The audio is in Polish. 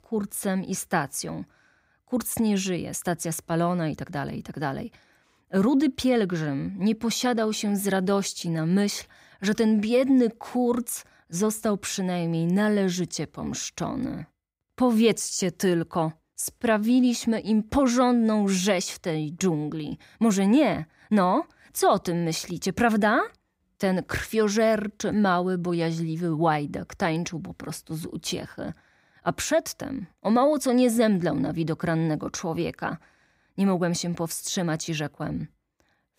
kurcem i stacją. Kurc nie żyje, stacja spalona i itd., itd. Rudy pielgrzym nie posiadał się z radości na myśl, że ten biedny kurc został przynajmniej należycie pomszczony. Powiedzcie tylko! Sprawiliśmy im porządną rzeź w tej dżungli. Może nie? No? Co o tym myślicie, prawda? Ten krwiożerczy, mały, bojaźliwy łajdek tańczył po prostu z uciechy. A przedtem, o mało co nie zemdlał na widok rannego człowieka. Nie mogłem się powstrzymać i rzekłem.